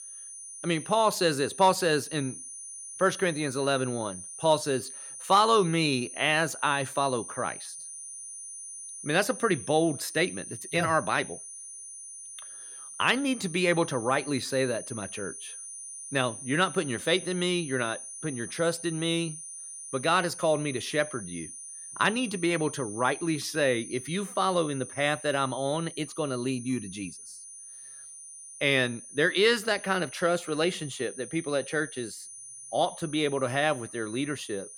i mean paul says this paul says in 1 corinthians 11.1, 1, paul says follow me as i follow christ i mean that's a pretty bold statement that's in yeah. our bible i need to be able to rightly say that to my church now, you're not putting your faith in me. You're not putting your trust in me. But God has called me to shepherd you. I need to be able to rightly say, if you follow in the path that I'm on, it's going to lead you to Jesus. And there is that kind of trust relationship that people at churches ought to be able to have with their leadership.